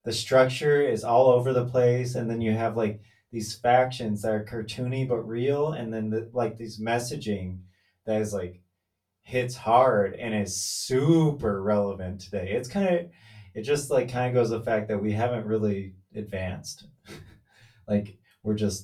the structure is all over the place. And then you have like these factions that are cartoony but real. And then like these messaging. That is like hits hard and is super relevant today. It's kind of, it just like kind of goes the fact that we haven't really advanced. like we're just